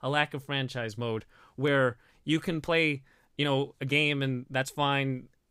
a lack of franchise mode where you can play, you know, a game and that's fine,